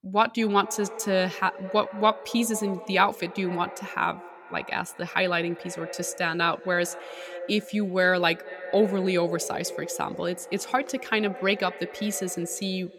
what do you want to to have what, what pieces in the outfit do you want to have like as the highlighting piece or to stand out. Whereas if you wear like overly oversized, for example, it's it's hard to kind of break up the pieces and see,